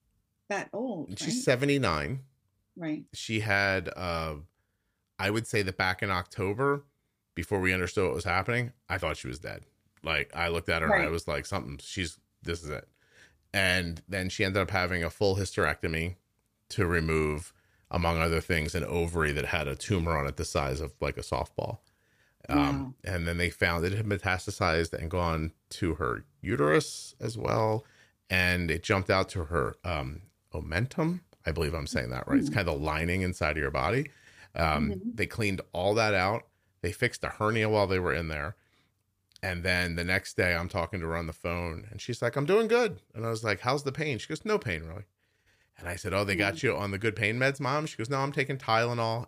that old. Right? She's seventy nine, right? She had, uh, I would say that back in October. Before we understood what was happening, I thought she was dead. Like, I looked at her right. and I was like, something, she's, this is it. And then she ended up having a full hysterectomy to remove, among other things, an ovary that had a tumor on it the size of, like, a softball. Wow. Um, and then they found it had metastasized and gone to her uterus as well. And it jumped out to her um, omentum. I believe I'm saying that right. Mm-hmm. It's kind of the lining inside of your body. Um, mm-hmm. They cleaned all that out. They fixed a the hernia while they were in there, and then the next day I'm talking to her on the phone, and she's like, "I'm doing good," and I was like, "How's the pain?" She goes, "No pain, really," and I said, "Oh, they got you on the good pain meds, mom?" She goes, "No, I'm taking Tylenol